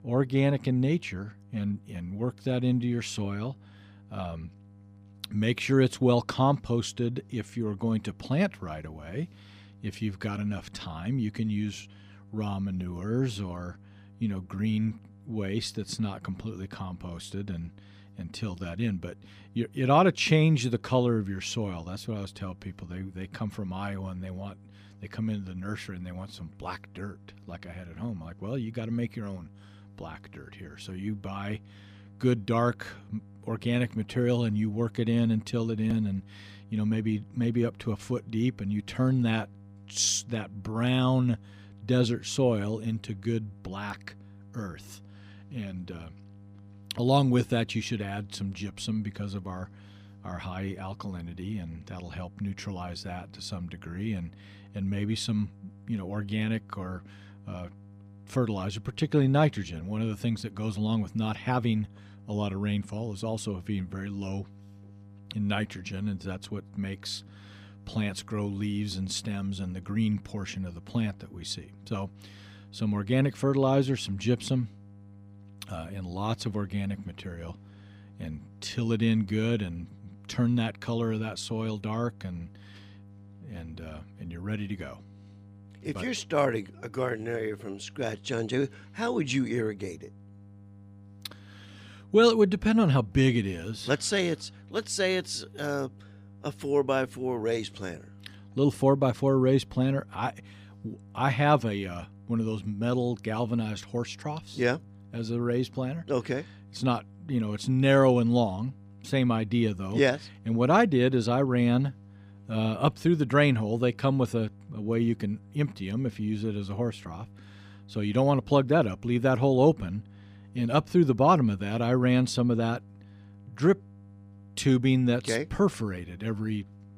Organic in nature and and work that into your soil. Um, make sure it's well composted if you are going to plant right away. If you've got enough time, you can use raw manures or you know green waste that's not completely composted and, and till that in. But you, it ought to change the color of your soil. That's what I always tell people. They, they come from Iowa and they want they come into the nursery and they want some black dirt like I had at home. I'm like, well, you got to make your own black dirt here so you buy good dark organic material and you work it in and till it in and you know maybe maybe up to a foot deep and you turn that that brown desert soil into good black earth and uh, along with that you should add some gypsum because of our our high alkalinity and that'll help neutralize that to some degree and and maybe some you know organic or uh fertilizer particularly nitrogen one of the things that goes along with not having a lot of rainfall is also being very low in nitrogen and that's what makes plants grow leaves and stems and the green portion of the plant that we see so some organic fertilizer some gypsum uh, and lots of organic material and till it in good and turn that color of that soil dark and and uh, and you're ready to go if but, you're starting a garden area from scratch, John Jay, how would you irrigate it? Well, it would depend on how big it is. Let's say it's let's say it's uh, a four by four raised planter. Little four by four raised planter. I, I have a uh, one of those metal galvanized horse troughs. Yeah. As a raised planter. Okay. It's not you know it's narrow and long. Same idea though. Yes. And what I did is I ran. Uh, up through the drain hole, they come with a, a way you can empty them if you use it as a horse trough. So you don't want to plug that up, leave that hole open. And up through the bottom of that, I ran some of that drip tubing that's okay. perforated every